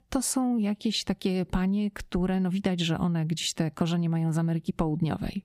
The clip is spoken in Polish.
to są jakieś takie panie, które, no widać, że one gdzieś te korzenie mają z Ameryki Południowej.